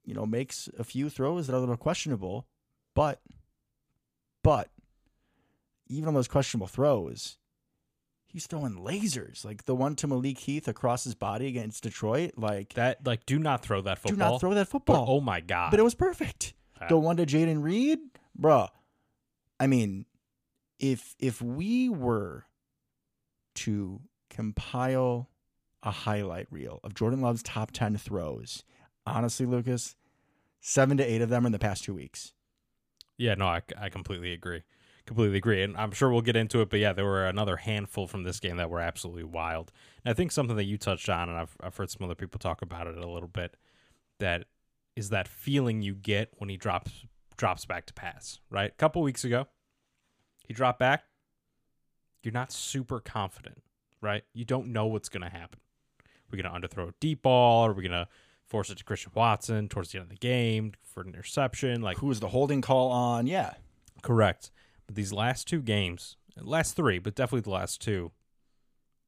you know, makes a few throws that are a little questionable. But but even on those questionable throws, he's throwing lasers like the one to Malik Heath across his body against Detroit. Like that. Like, do not throw that. Football. Do not throw that football. Oh, oh my god! But it was perfect. Uh. The one to Jaden Reed, bro. I mean, if if we were to compile a highlight reel of Jordan Love's top ten throws, honestly, Lucas, seven to eight of them are in the past two weeks. Yeah. No, I, I completely agree completely agree and i'm sure we'll get into it but yeah there were another handful from this game that were absolutely wild And i think something that you touched on and I've, I've heard some other people talk about it a little bit that is that feeling you get when he drops drops back to pass right a couple weeks ago he dropped back you're not super confident right you don't know what's going to happen are we going to underthrow a deep ball or are we going to force it to christian watson towards the end of the game for an interception like who's the holding call on yeah correct but these last two games, last three, but definitely the last two,